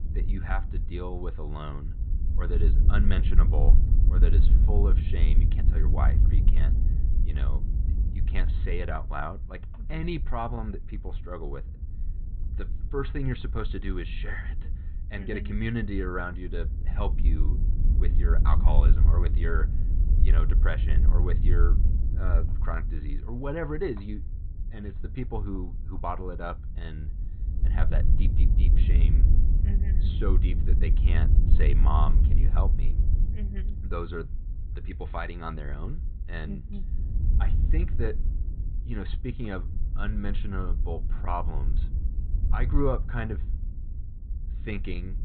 that you have to deal with alone or that is unmentionable or that is full of shame you can't tell your wife or you can't you know you can't say it out loud like any problem that people struggle with the first thing you're supposed to do is share it and get a community around you to help you with your alcoholism or with your you know depression or with your uh, chronic disease or whatever it is you and it's the people who who bottle it up and and have that deep deep deep shame Mm-hmm. so deep that they can't say mom can you help me mm-hmm. those are the people fighting on their own and mm-hmm. i think that you know speaking of unmentionable problems i grew up kind of thinking